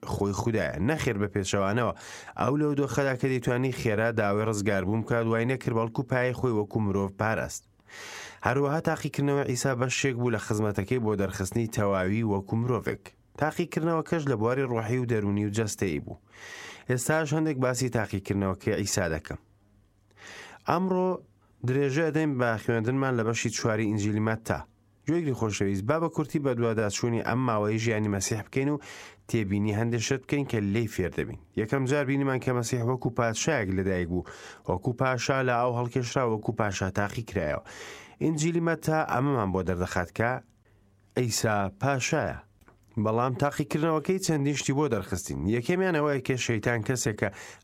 خۆی خوددا نەخێر بە پێشەوانەوە ئەو لەودۆ خەداکە دیتوانی خێرا داویی ڕزگار بووم کە دوایەکرد بەڵکو و پایە خۆی وەکو مرۆڤ پارست. هەروەها تاقیکردنەوە ئیسا بە شێک بوو لە خزمەتەکەی بۆ دەرخستنی تەواوی وەکو مرۆڤێک، تاقیکردنەوە کەش لە بواری ڕحی و دەرونی و جستەیی بوو. ئێستااش هەندێک باسی تاقیکردنەوە کە ئیسا دەکەم. ئەمڕۆ درێژە ئەدەین باخێندنمان لە بەشی چواری ئنجلیمات تا جوێیی خۆشەویست باب کورتی بە دواداچوونی ئەم ماوەی ژیانی مەسیح بکەین و تێبینی هەندێکشت بکەین کە لەێی فێردەبین. یەکەم جار بینیمان کە مەسیحوەکو و پاتشاەگ لەدایک بوو وەکوو پاشا لە ئەو هەڵکێشرا وەکو و پاشا تاقی کرایەوە. ئنجلیمە تا ئەمەمان بۆ دەردەخاتکەئیسا پاشایە، بەڵام تاقیکردنەوەکەی چەنددیشتی بۆ دەرخستین یەکەمان ئەوی کە شەیتان کەسێکە